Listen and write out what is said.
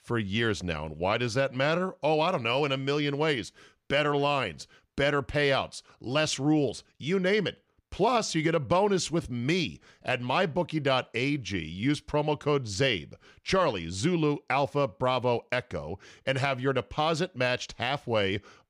for years now. And why does that matter? Oh, I don't know. In a million ways. Better lines, better payouts, less rules, you name it. Plus, you get a bonus with me at mybookie.ag. Use promo code ZABE, Charlie, Zulu, Alpha, Bravo, Echo, and have your deposit matched halfway